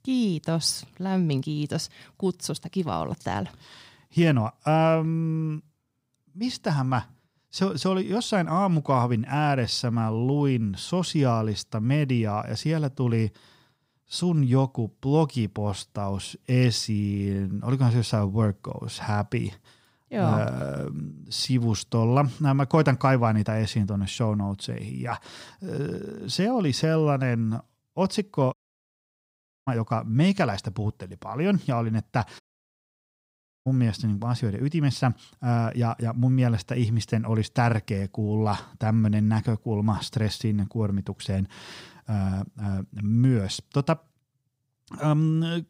Kiitos. Lämmin kiitos kutsusta. Kiva olla täällä. Hienoa. Äm, mistähän mä... Se, se oli jossain aamukahvin ääressä mä luin sosiaalista mediaa ja siellä tuli sun joku blogipostaus esiin. Olikohan se jossain Work Goes Happy-sivustolla. Mä koitan kaivaa niitä esiin tuonne show ja, Se oli sellainen otsikko teema, joka meikäläistä puhutteli paljon ja oli että mun mielestä asioiden ytimessä ja, ja mun mielestä ihmisten olisi tärkeä kuulla tämmöinen näkökulma stressin kuormitukseen myös. Tota,